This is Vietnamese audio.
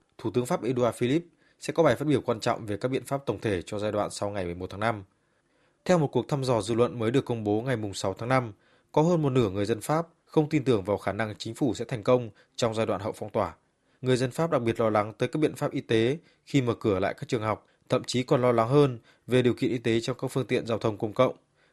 Thủ tướng Pháp Edouard Philippe sẽ có bài phát biểu quan trọng về các biện pháp tổng thể cho giai đoạn sau ngày 11 tháng 5. Theo một cuộc thăm dò dư luận mới được công bố ngày mùng 6 tháng 5, có hơn một nửa người dân Pháp không tin tưởng vào khả năng chính phủ sẽ thành công trong giai đoạn hậu phong tỏa. Người dân Pháp đặc biệt lo lắng tới các biện pháp y tế khi mở cửa lại các trường học, thậm chí còn lo lắng hơn về điều kiện y tế trong các phương tiện giao thông công cộng,